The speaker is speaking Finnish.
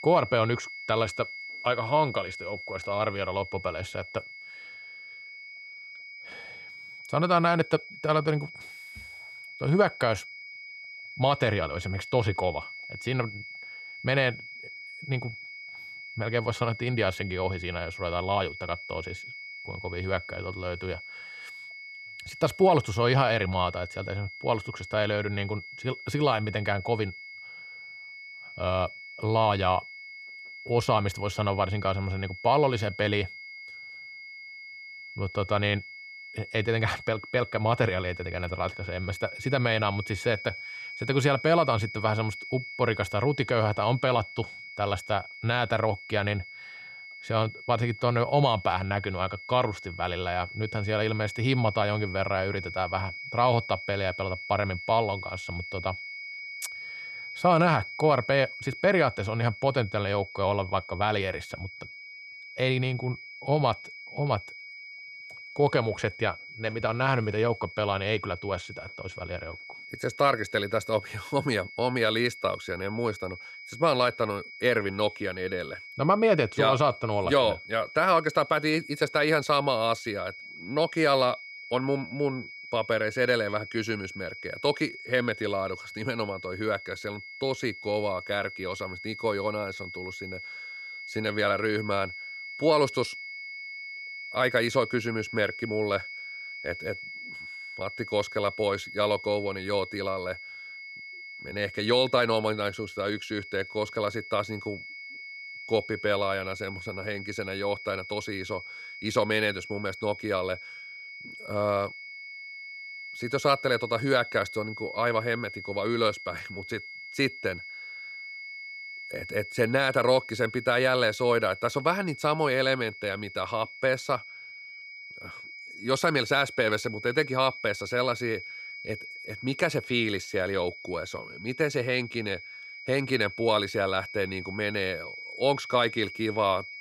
KRP on yksi tällaista aika hankalista joukkueista arvioida loppupeleissä, että sanotaan näin, että täällä on että niinku, materiaali esimerkiksi tosi kova, että siinä menee niin kuin melkein voisi sanoa, että Indiassinkin ohi siinä, jos ruvetaan laajuutta katsoa siis, kuinka kovin hyökkäytöt löytyy sitten taas puolustus on ihan eri maata, että sieltä esimerkiksi puolustuksesta ei löydy niin sillä sil- ei mitenkään kovin öö, laajaa osaamista, voisi sanoa varsinkaan semmoisen niin pallollisen peli, mutta tota niin, ei tietenkään pel- pelkkä materiaali, ei tietenkään näitä ratkaise, en mä sitä, sitä, meinaa, mutta siis se että, se, että, kun siellä pelataan sitten vähän semmoista upporikasta rutiköyhätä, on pelattu tällaista näätä niin se on varsinkin tuonne omaan päähän näkynyt aika karustin välillä ja nythän siellä ilmeisesti himmataan jonkin verran ja yritetään vähän rauhoittaa peliä ja pelata paremmin pallon kanssa, mutta tota, saa nähdä, KRP, siis periaatteessa on ihan potentiaalinen joukkoja olla vaikka välierissä, mutta ei niin kuin omat, omat kokemukset ja ne, mitä on nähnyt, mitä joukko pelaa, niin ei kyllä tue sitä, että olisi väliä Itse asiassa tarkistelin tästä omia, omia, listauksia, niin en muistanut. Itse asiassa mä oon laittanut Ervin Nokian edelle. No mä mietin, että ja, sulla on saattanut olla. Joo, mene. ja tähän oikeastaan päti itse ihan sama asia, että Nokialla on mun, mun, papereissa edelleen vähän kysymysmerkkejä. Toki hemmetilaadukas nimenomaan toi hyökkäys, siellä on tosi kovaa kärkiosaamista. Niko Jonais on tullut sinne, sinne vielä ryhmään. Puolustus, aika iso kysymysmerkki mulle että et, Matti Koskela pois, Jalo Kouvonen niin joo tilalle. Menee ehkä joltain ominaisuudesta yksi yhteen. Koskela sitten taas niin kuin koppipelaajana, semmoisena henkisenä johtajana, tosi iso, iso menetys mun mielestä Nokialle. Öö, sitten jos ajattelee tuota hyökkäystä, on niin aivan hemmetikova kova ylöspäin, mutta sit, sitten, että et sen näetä rokki, sen pitää jälleen soida. Et tässä on vähän niitä samoja elementtejä, mitä happeessa, jossain mielessä SPVssä, mutta etenkin happeessa sellaisia, että, että, mikä se fiilis siellä joukkueessa on, miten se henkinen, henkinen puoli siellä lähtee niin kuin menee, onko kaikilla kivaa,